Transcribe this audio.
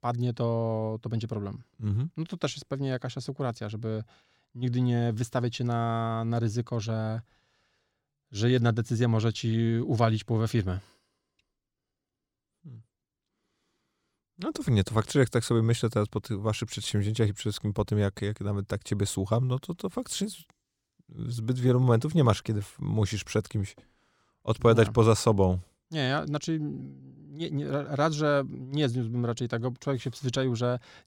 padnie, to, to będzie problem. Mhm. No to też jest pewnie jakaś asekuracja, żeby nigdy nie wystawiać się na, na ryzyko, że, że jedna decyzja może ci uwalić połowę firmy. No to fajnie. To faktycznie, jak tak sobie myślę teraz po tych waszych przedsięwzięciach i przede wszystkim po tym, jak, jak nawet tak ciebie słucham, no to, to faktycznie zbyt wielu momentów nie masz, kiedy musisz przed kimś odpowiadać nie. poza sobą. Nie, ja znaczy nie, nie, rad, że nie zniósłbym raczej tak. Człowiek się przyzwyczaił, że